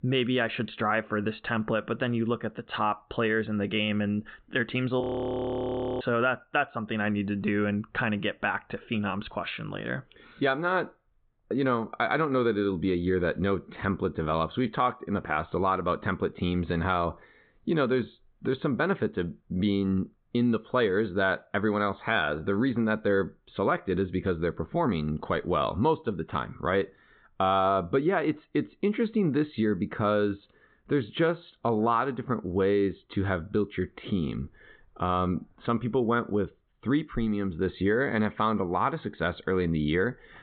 Maybe I should strive for this template, but then you look at the top players in the game and their team's a So that that's something I need to do and kind of get back to Phenom's question later. Yeah, I'm not you know, I don't know that it'll be a year that no template develops. We've talked in the past a lot about template teams and how, you know, there's there's some benefit to being in the players that everyone else has. The reason that they're selected is because they're performing quite well most of the time, right? Uh, but yeah, it's, it's interesting this year because there's just a lot of different ways to have built your team. Um, some people went with three premiums this year and have found a lot of success early in the year.